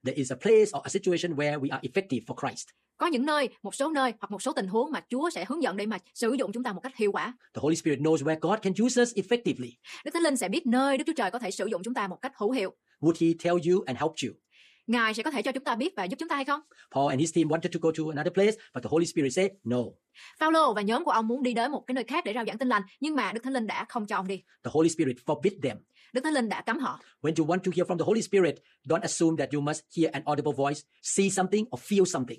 There is a place or a situation where we are effective for Christ. Có những nơi, một số nơi hoặc một số tình huống mà Chúa sẽ hướng dẫn để mà sử dụng chúng ta một cách hiệu quả. The Holy Spirit knows where God can use us effectively. Đức Thánh Linh sẽ biết nơi Đức Chúa Trời có thể sử dụng chúng ta một cách hữu hiệu. Would He tell you and help you? Ngài sẽ có thể cho chúng ta biết và giúp chúng ta hay không? Paul and his team wanted to go to another place, but the Holy Spirit said no. Paulo và nhóm của ông muốn đi đến một cái nơi khác để rao giảng tin lành, nhưng mà Đức Thánh Linh đã không cho ông đi. The Holy Spirit forbid them. Đức Thánh Linh đã cấm họ. When you want to hear from the Holy Spirit, don't assume that you must hear an audible voice, see something or feel